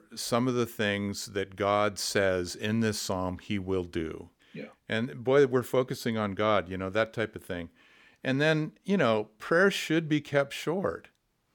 some of the things that God says in this psalm He will do?" Yeah. And boy, we're focusing on God. You know that type of thing. And then you know, prayer should be kept short.